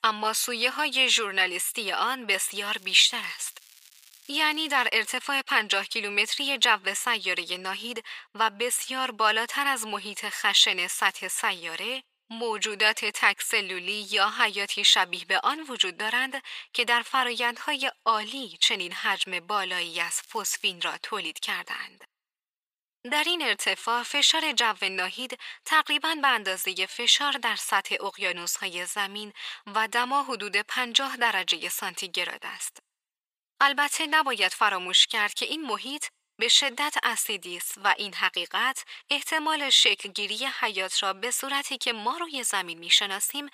اما سویه های جورنالیستی آن بسیار بیشتر است. یعنی در ارتفاع 50 کیلومتری جو سیاره ناهید و بسیار بالاتر از محیط خشن سطح سیاره، موجودات تکسلولی یا حیاتی شبیه به آن وجود دارند که در فرایندهای عالی چنین حجم بالایی از فوسفین را تولید کردند. در این ارتفاع فشار جو ناهید تقریبا به اندازه فشار در سطح اقیانوس های زمین و دما حدود 50 درجه سانتیگراد است. البته نباید فراموش کرد که این محیط به شدت اسیدی است و این حقیقت احتمال شکلگیری حیات را به صورتی که ما روی زمین میشناسیم